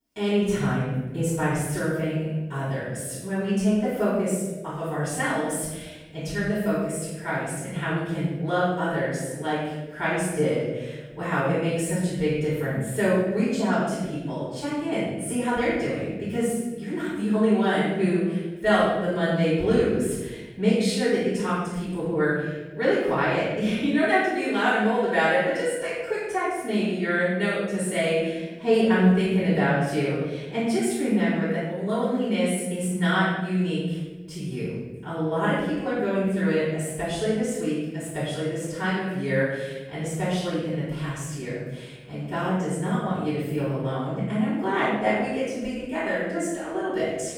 anytime is by serving others. When we take the focus on off of ourselves and turn the focus to Christ and how we can love others like Christ did. Wow, it makes such a big difference. So reach out to people, check in, see how they're doing, because you're not the only one who felt the Monday blues. Make sure that you talk to people who are really quiet. You don't have to be loud and bold about it, but just a quick text, maybe, or a note to say, Hey, I'm thinking about you. And just remember that loneliness is not unique. To you a lot of people are going through it especially this week especially this time of year and especially in the past year and God does not want you to feel alone and I'm glad that we get to be together just a little bit.